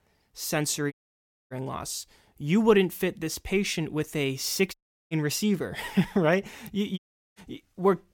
sensory hearing loss. You wouldn't fit this patient with a 60 gain receiver, right? You, you we're,